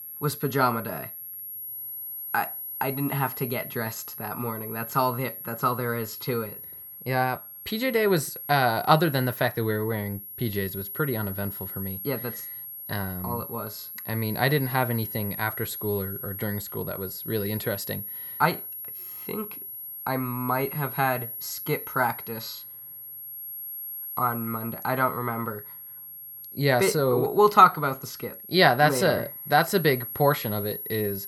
was Pajama Day. I didn't have to get dressed that morning. That's all. There, that's all there is to it. Yeah, PJ day was. Uh, other than the fact that we were wearing PJs, it was pretty uneventful for me. Yeah, that's um, all it was. I mean, I didn't have anything after school or, or during school that was really interesting. I think I might have had skit practice on Monday. I don't remember. Yeah, but so w- we'll talk about the skit. Yeah, that's later. a that's a big portion of it is